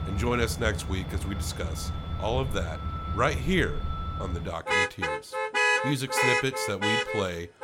and join us next week as we discuss all of that right here on the Documenteers. Music snippets that we play